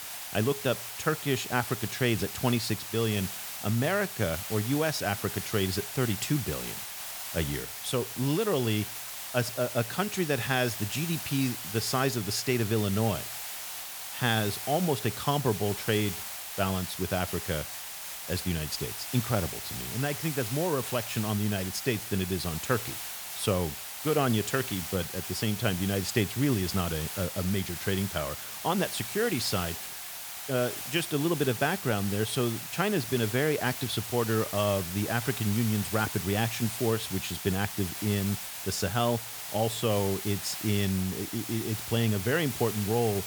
i looked up turkish africa trades at 26 billion america or us africa trade is at 32 billion a year so literally a, a country that has the gdp the size of the state of illinois has almost a comparable trade balance with africa as the united states incredible to me and i think that's more a reflection on the united states than it is on turkey so Good on you, Turkey, but at the same time, the United States really is not a, a major trading power. On that security side, uh, just a little bit of background there. So, China's been a very active supporter of the African Union's Rapid Reaction Force, which has been active in the Sahel. Also, it's, in, it's playing a very important role